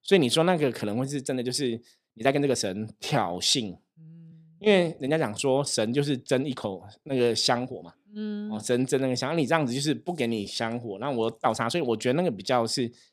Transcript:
所以你说那个可能会是真的，就是。你在跟这个神挑衅，因为人家讲说神就是争一口那个香火嘛，嗯，哦、神争那个香，啊、你这样子就是不给你香火，那我倒插，所以我觉得那个比较是